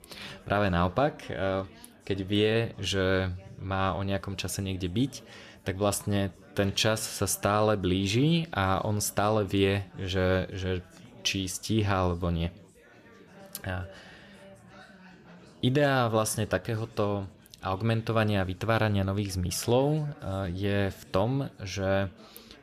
Práve naopak, keď vie, že má o nejakom čase niekde byť, tak vlastne ten čas sa stále blíži a on stále vie, že, že či stíha alebo nie. Ideá vlastne takéhoto augmentovania a vytvárania nových zmyslov je v tom, že